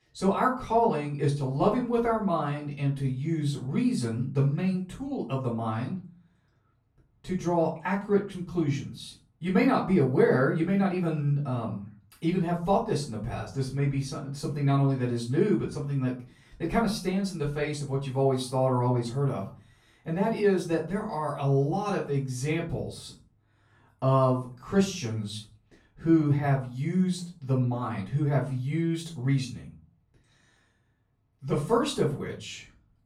So, our calling is to love Him with our mind and to use reason, the main tool of the mind, to draw accurate conclusions. You may not be aware, you may not even. Um, even have thought this in the past. This may be something not only that is new, but something that, that kind of stands in the face of what you've always thought or always heard of. And that is that there are a lot of examples of Christians who have used the mind, who have used reasoning. The first of which